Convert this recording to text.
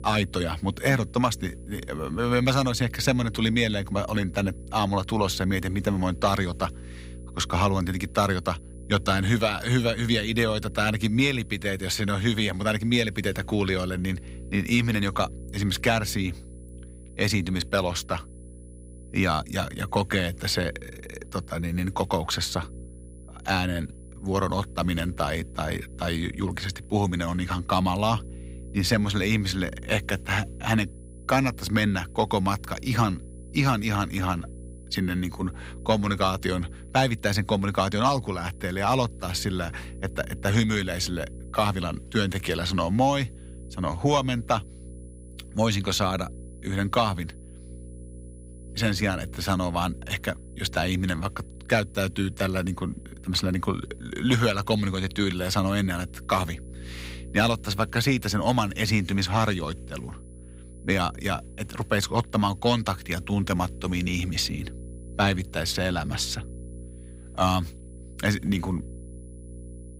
aitoja. Mutta ehdottomasti, mä sanoisin ehkä semmoinen tuli mieleen, kun mä olin tänne aamulla tulossa ja mietin, että mitä mä voin tarjota, koska haluan tietenkin tarjota jotain hyvää, hyviä ideoita tai ainakin mielipiteitä, jos siinä on hyviä, mutta ainakin mielipiteitä kuulijoille, niin, niin ihminen, joka esimerkiksi kärsii esiintymispelosta ja, ja, ja kokee, että se tota, niin, niin kokouksessa äänen vuoron ottaminen tai, tai, tai julkisesti puhuminen on ihan kamalaa, niin semmoiselle ihmiselle ehkä, että hänen kannattaisi mennä koko matka ihan, ihan, ihan, ihan sinne niin kuin kommunikaation, päivittäisen kommunikaation alkulähteelle ja aloittaa sillä, että, että hymyilee kahvilan työntekijällä sanoo moi, sanoo huomenta, voisinko saada yhden kahvin sen sijaan, että sanoo vaan ehkä, jos tämä ihminen vaikka käyttäytyy tällä niin, kuin, tämmöisellä niin kuin lyhyellä kommunikointityydellä ja sanoo ennen, kuin, että kahvi, niin aloittaisi vaikka siitä sen oman esiintymisharjoittelun. Ja, ja että rupeaisi ottamaan kontaktia tuntemattomiin ihmisiin päivittäisessä elämässä. Uh, es, niin kuin,